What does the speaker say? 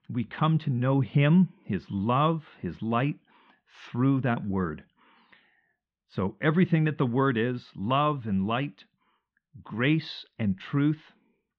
We come to know Him, His love, His light, through that Word. So, everything that the Word is love and light, grace and truth,